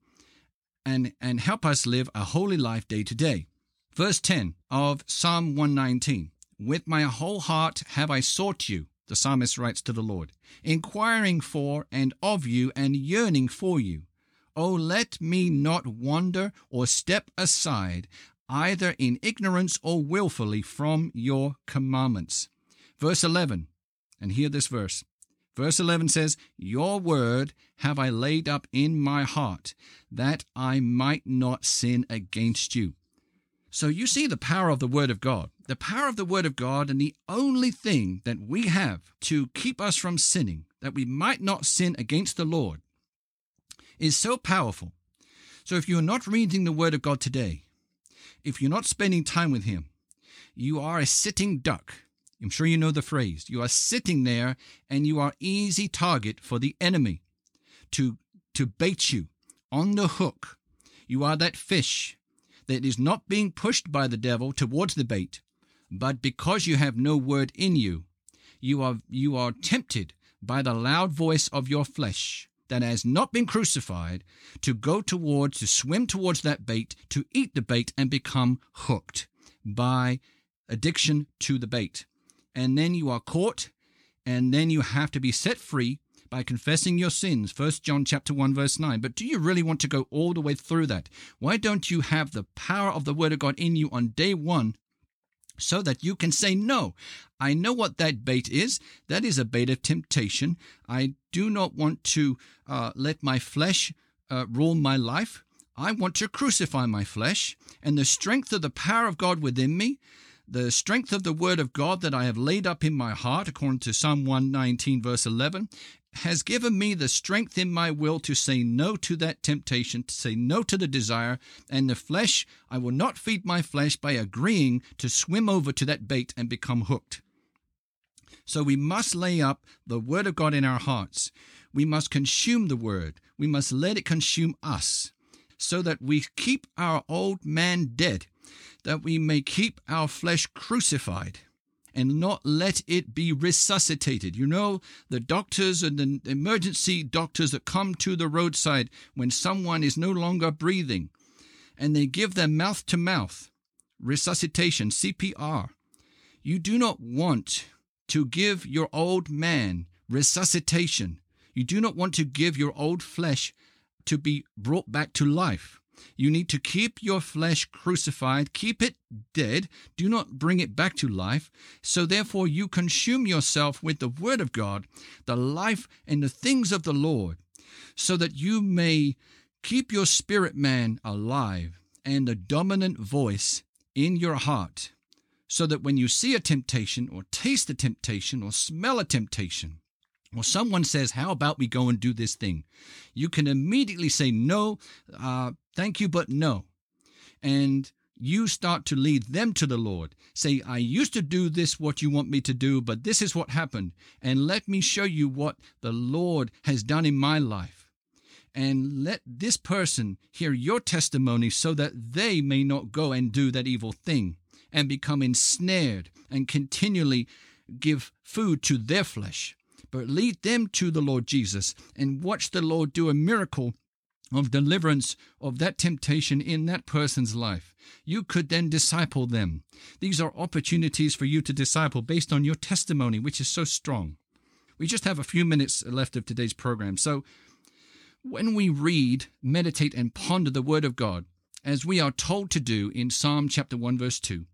and and help us live a holy life day to day. Verse ten of Psalm one nineteen: With my whole heart have I sought you. The psalmist writes to the Lord, inquiring for and of you and yearning for you. Oh, let me not wander or step aside, either in ignorance or willfully, from your commandments. Verse 11, and hear this verse. Verse 11 says, Your word have I laid up in my heart, that I might not sin against you. So you see the power of the word of God the power of the word of god and the only thing that we have to keep us from sinning that we might not sin against the lord is so powerful. so if you are not reading the word of god today, if you are not spending time with him, you are a sitting duck. i'm sure you know the phrase. you are sitting there and you are easy target for the enemy to, to bait you on the hook. you are that fish that is not being pushed by the devil towards the bait but because you have no word in you you are, you are tempted by the loud voice of your flesh that has not been crucified to go towards, to swim towards that bait to eat the bait and become hooked by addiction to the bait and then you are caught and then you have to be set free by confessing your sins 1 john chapter 1 verse 9 but do you really want to go all the way through that why don't you have the power of the word of god in you on day one so that you can say, No, I know what that bait is. That is a bait of temptation. I do not want to uh, let my flesh uh, rule my life. I want to crucify my flesh and the strength of the power of God within me. The strength of the word of God that I have laid up in my heart, according to Psalm 119, verse 11, has given me the strength in my will to say no to that temptation, to say no to the desire, and the flesh. I will not feed my flesh by agreeing to swim over to that bait and become hooked. So we must lay up the word of God in our hearts. We must consume the word. We must let it consume us so that we keep our old man dead. That we may keep our flesh crucified and not let it be resuscitated. You know, the doctors and the emergency doctors that come to the roadside when someone is no longer breathing and they give them mouth to mouth resuscitation, CPR. You do not want to give your old man resuscitation, you do not want to give your old flesh to be brought back to life. You need to keep your flesh crucified keep it dead do not bring it back to life so therefore you consume yourself with the word of god the life and the things of the lord so that you may keep your spirit man alive and a dominant voice in your heart so that when you see a temptation or taste a temptation or smell a temptation well someone says how about we go and do this thing you can immediately say no uh, thank you but no and you start to lead them to the lord say i used to do this what you want me to do but this is what happened and let me show you what the lord has done in my life and let this person hear your testimony so that they may not go and do that evil thing and become ensnared and continually give food to their flesh but lead them to the lord jesus and watch the lord do a miracle of deliverance of that temptation in that person's life you could then disciple them these are opportunities for you to disciple based on your testimony which is so strong we just have a few minutes left of today's program so when we read meditate and ponder the word of god as we are told to do in psalm chapter 1 verse 2